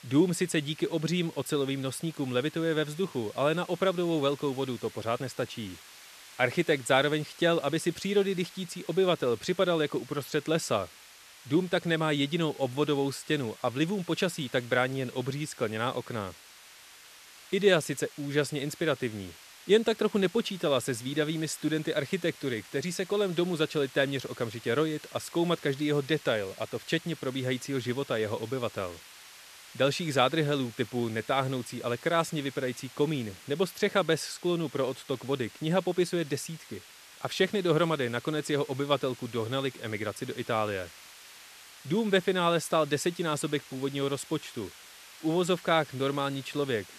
Dům sice díky obřím ocelovým nosníkům levituje ve vzduchu, ale na opravdovou velkou vodu to pořád nestačí. Architekt zároveň chtěl, aby si přírody dychtící obyvatel připadal jako uprostřed lesa. Dům tak nemá jedinou obvodovou stěnu a vlivům počasí tak brání jen obří skleněná okna. Idea sice úžasně inspirativní. Jen tak trochu nepočítala se zvídavými studenty architektury, kteří se kolem domu začali téměř okamžitě rojit a zkoumat každý jeho detail, a to včetně probíhajícího života jeho obyvatel. Dalších zádryhelů typu netáhnoucí, ale krásně vypadající komín nebo střecha bez sklonu pro odtok vody kniha popisuje desítky. A všechny dohromady nakonec jeho obyvatelku dohnali k emigraci do Itálie. Dům ve finále stál desetinásobek původního rozpočtu. V uvozovkách normální člověk,